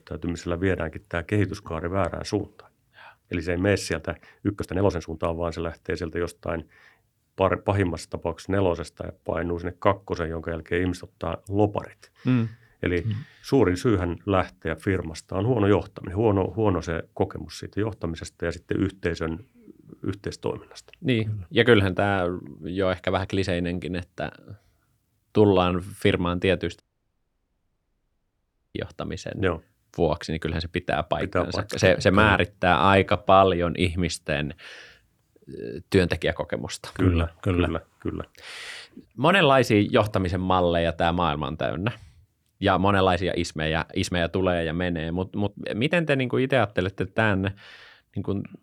viedäänkin tämä kehityskaari mm. väärään suuntaan. Yeah. Eli se ei mene sieltä ykköstä nelosen suuntaan, vaan se lähtee sieltä jostain par- pahimmassa tapauksessa nelosesta ja painuu sinne kakkosen, jonka jälkeen ihmiset ottaa loparit. Mm. Eli mm. suurin syyhän lähteä firmasta on huono johtaminen, huono, huono se kokemus siitä johtamisesta ja sitten yhteisön yhteistoiminnasta. Niin, kyllä. ja kyllähän tämä jo ehkä vähän kliseinenkin, että tullaan firmaan tietystä lähijohtamisen Joo. vuoksi, niin kyllähän se pitää, pitää se, paikkaa. Se minkään. määrittää aika paljon ihmisten työntekijäkokemusta. Kyllä, kyllä. kyllä. kyllä, kyllä. Monenlaisia johtamisen malleja tämä maailma on täynnä, ja monenlaisia ismejä ismejä tulee ja menee, mutta mut, miten te niinku itse ajattelette tämän niin